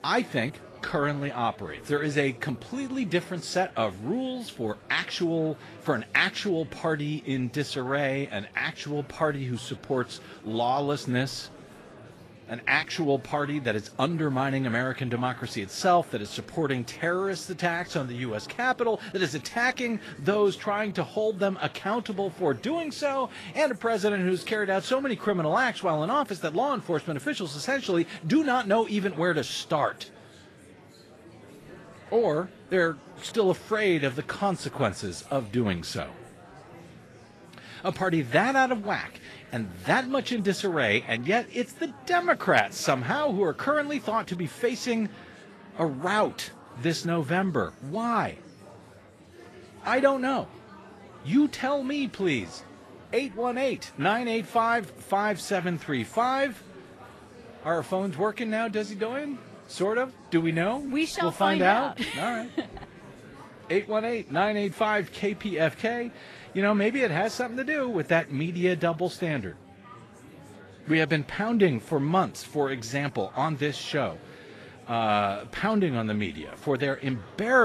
I think, currently operates. There is a completely different set of rules for actual, for an actual party in disarray, an actual party who supports lawlessness. An actual party that is undermining American democracy itself, that is supporting terrorist attacks on the U.S. Capitol, that is attacking those trying to hold them accountable for doing so, and a president who's carried out so many criminal acts while in office that law enforcement officials essentially do not know even where to start. Or they're still afraid of the consequences of doing so. A party that out of whack and that much in disarray, and yet it's the Democrats somehow who are currently thought to be facing a rout this November. Why? I don't know. You tell me, please. 818-985-5735. Are our phones working now, Desi Doyen? Sort of. Do we know? We shall we'll find, find out. out. All right. 818 985 KPFK. You know, maybe it has something to do with that media double standard. We have been pounding for months, for example, on this show, uh, pounding on the media for their